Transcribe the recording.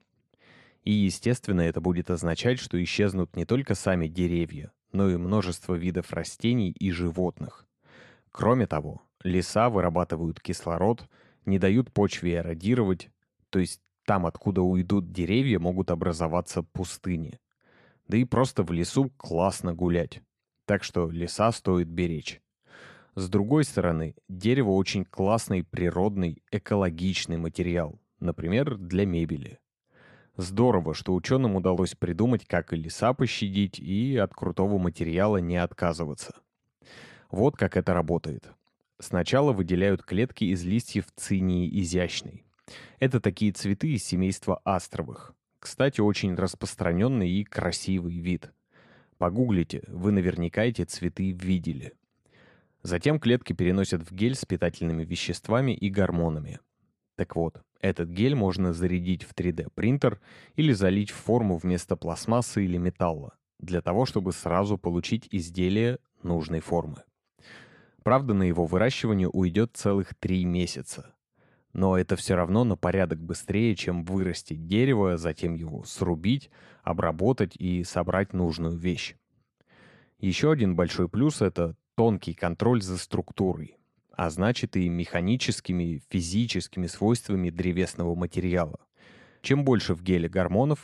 И, естественно, это будет означать, что исчезнут не только сами деревья, но и множество видов растений и животных. Кроме того, леса вырабатывают кислород, не дают почве эродировать, то есть там, откуда уйдут деревья, могут образоваться пустыни. Да и просто в лесу классно гулять. Так что леса стоит беречь. С другой стороны, дерево очень классный, природный, экологичный материал. Например, для мебели. Здорово, что ученым удалось придумать, как и леса пощадить и от крутого материала не отказываться. Вот как это работает. Сначала выделяют клетки из листьев цинии изящной. Это такие цветы из семейства астровых. Кстати, очень распространенный и красивый вид. Погуглите, вы наверняка эти цветы видели. Затем клетки переносят в гель с питательными веществами и гормонами. Так вот, этот гель можно зарядить в 3D принтер или залить в форму вместо пластмассы или металла, для того, чтобы сразу получить изделие нужной формы. Правда, на его выращивание уйдет целых 3 месяца – но это все равно на порядок быстрее, чем вырастить дерево, а затем его срубить, обработать и собрать нужную вещь. Еще один большой плюс ⁇ это тонкий контроль за структурой, а значит и механическими, физическими свойствами древесного материала. Чем больше в геле гормонов,